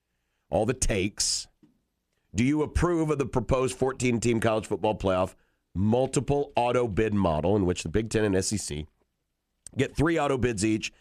all the takes. Do you approve of the proposed 14 team college football playoff multiple auto bid model in which the Big Ten and SEC get three auto bids each,